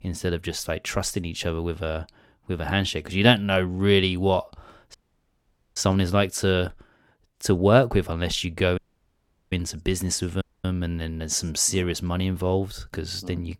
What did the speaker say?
instead of just like trusting each other with a with a handshake because you don't know really what someone is like to. To work with, unless you go into business with them, and then there's some serious money involved, because mm. then you, I